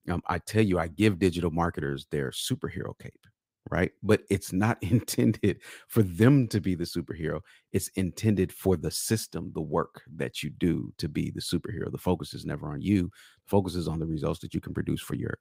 um, i tell you i give digital marketers their superhero cape Right. But it's not intended for them to be the superhero. It's intended for the system, the work that you do to be the superhero. The focus is never on you, the focus is on the results that you can produce for your